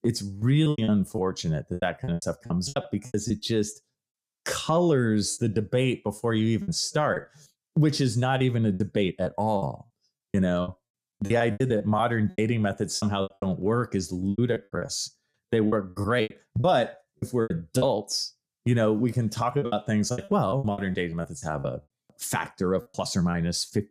it's really unfortunate that that kind of stuff comes up because it just colors the debate before you even start, which is not even a debate at all you know the idea that modern dating methods somehow don't work is ludicrous they work great but if we're adults you know we can talk about things like well modern dating methods have a factor of plus or minus